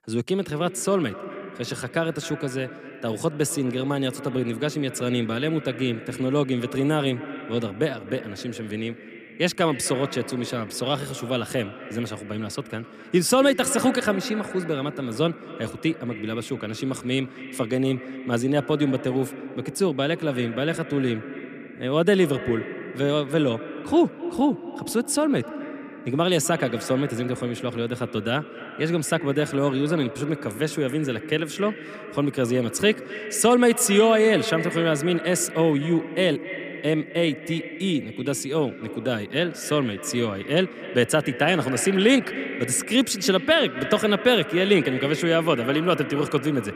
אז הוא הקים את חברת סולמייט, אחרי שחקר את השוק הזה, תערוכות בסין, גרמניה, ארה״ב, נפגש עם יצרנים, בעלי מותגים, טכנולוגים, וטרינרים, ועוד הרבה הרבה אנשים שמבינים. יש כמה בשורות שיצאו משם, הבשורה הכי חשובה לכם, כי זה מה שאנחנו באים לעשות כאן, עם סולמייט תחסכו כ-50% ברמת המזון האיכותי המקבילה בשוק. אנשים מחמיאים, מפרגנים, מאזיני הפודיום בטירוף, בקיצור, בעלי כלבים, בעלי חתולים, קחו, קחו, חפשו את סולמייט. נגמר לי השק, אגב, סולמייט, אז אם אתם יכולים לשלוח לי עוד אחד, תודה. יש גם שק בדרך לאור יוזן, אני פשוט מקווה שהוא יבין, זה לכלב שלו. בכל מקרה זה יהיה מצחיק. סולמייט, co.il, שם אתם יכולים להזמין, s-o-u-l. m-a-t-e-nקודה-co.il, ecoil nקודה co-il, בעצת איתי, אנחנו נשים לינק בדסקריפשן של הפרק, בתוכן הפרק, יהיה לינק, אני מקווה שהוא יעבוד, אבל אם לא, אתם תראו איך כותבים את זה.